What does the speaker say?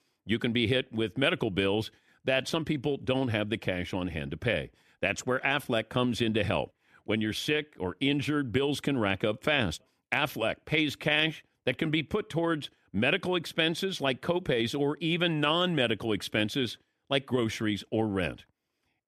you can be hit with medical bills that some people don't have the cash on hand to pay. That's where Affleck comes in to help. When you're sick or injured, bills can rack up fast. Affleck pays cash that can be put towards medical expenses like copays or even non medical expenses like groceries or rent.